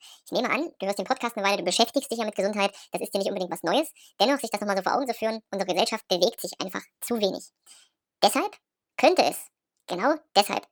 Ich nehme an, du hörst den Podcast eine Weile, du beschäftigst dich ja mit Gesundheit. Das ist dir nicht unbedingt was Neues. Dennoch, sich das noch mal so vor Augen zu führen, unsere Gesellschaft bewegt sich einfach. Zu wenig. Deshalb könnte es genau deshalb